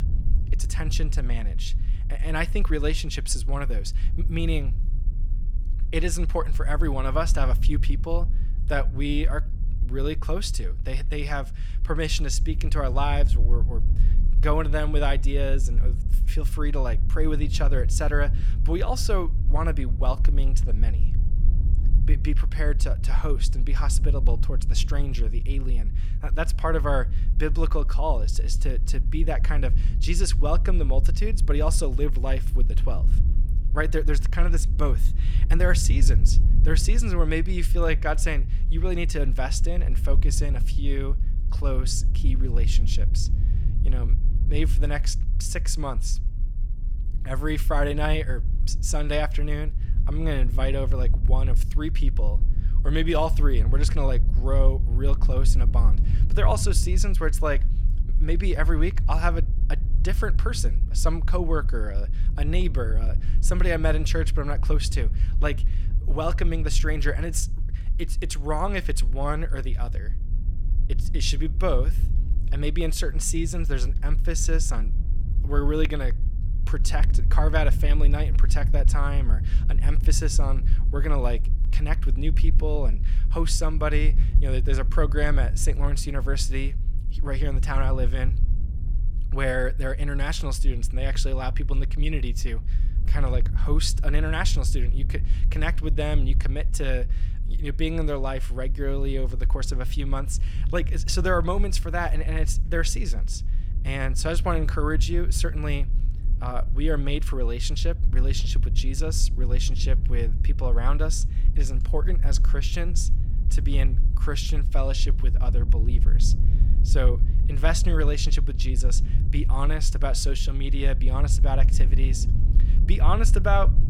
it's a tension to manage and i think relationships is one of those M- meaning it is important for every one of us to have a few people that we are really close to they, they have permission to speak into our lives or, or go into them with ideas and feel free to like pray with each other etc but we also want to be welcoming to the many be prepared to to host and be hospitable towards the stranger the alien that's part of our biblical call is, is to to be that kind of Jesus welcomed the multitudes but he also lived life with the 12 right there there's kind of this both and there are seasons there are seasons where maybe you feel like god's saying you really need to invest in and focus in a few close key relationships you know maybe for the next 6 months every friday night or sunday afternoon I'm going to invite over like one of three people or maybe all three and we're just going to like grow real close in a bond. But there are also seasons where it's like maybe every week I'll have a, a different person, some coworker, a, a neighbor, uh, somebody I met in church, but I'm not close to like welcoming the stranger. And it's, it's, it's wrong if it's one or the other. It's, it should be both. And maybe in certain seasons, there's an emphasis on, we're really going to protect carve out a family night and protect that time or an emphasis on we're gonna like connect with new people and host somebody you know there's a program at St. Lawrence University right here in the town I live in where there are international students and they actually allow people in the community to kind of like host an international student you could connect with them and you commit to you know being in their life regularly over the course of a few months like so there are moments for that and, and it's their seasons and so I just want to encourage you certainly, uh, we are made for relationship. Relationship with Jesus. Relationship with people around us. It is important as Christians to be in Christian fellowship with other believers. So invest in your relationship with Jesus. Be honest about social media. Be honest about activities. Be honest about